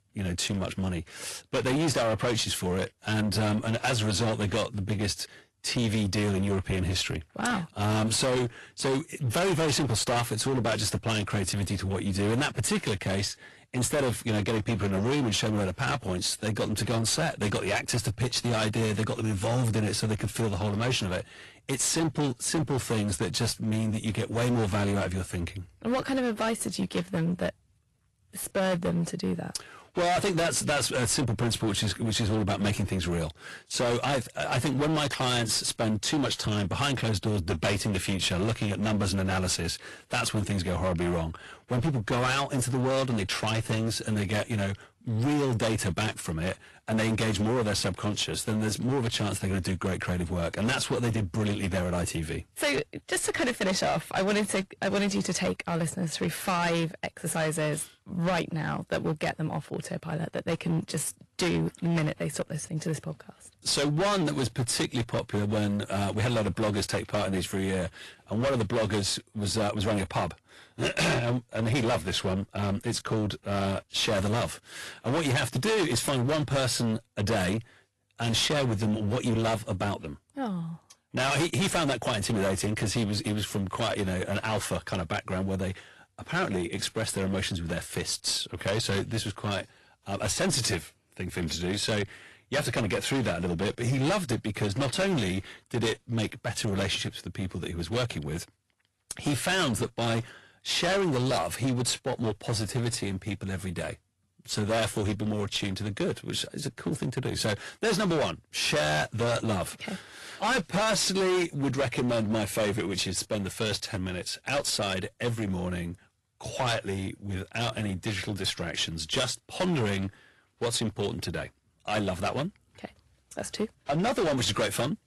you know too much money. But they used our approaches for it, and, um, and as a result, they got the biggest TV deal in European history. Wow! Um, so so very very simple stuff. It's all about just applying creativity to what you do. In that particular case, instead of you know, getting people in a room and showing them a lot of PowerPoints, they got them to go on set. They got the actors to pitch the idea. They got them involved in it so they could feel the whole emotion of it it's simple simple things that just mean that you get way more value out of your thinking. and what kind of advice did you give them that spurred them to do that well i think that's that's a simple principle which is which is all about making things real so i i think when my clients spend too much time behind closed doors debating the future looking at numbers and analysis that's when things go horribly wrong when people go out into the world and they try things and they get you know real data back from it and they engage more of their subconscious then there's more of a chance they're going to do great creative work and that's what they did brilliantly there at itv so just to kind of finish off i wanted to i wanted you to take our listeners through five exercises right now that will get them off autopilot that they can just do the minute they stop listening to this podcast so one that was particularly popular when uh, we had a lot of bloggers take part in these for a year and one of the bloggers was uh, was running a pub and, and he loved this one. Um, it's called uh, "Share the Love." And what you have to do is find one person a day and share with them what you love about them. Oh. now he, he found that quite intimidating because he was he was from quite you know an alpha kind of background where they apparently express their emotions with their fists. Okay, so this was quite uh, a sensitive thing for him to do. So you have to kind of get through that a little bit. But he loved it because not only did it make better relationships with the people that he was working with, he found that by Sharing the love, he would spot more positivity in people every day. So, therefore, he'd be more attuned to the good, which is a cool thing to do. So, there's number one share the love. Okay. I personally would recommend my favorite, which is spend the first 10 minutes outside every morning quietly without any digital distractions, just pondering what's important today. I love that one. Okay, that's two. Another one, which is great fun,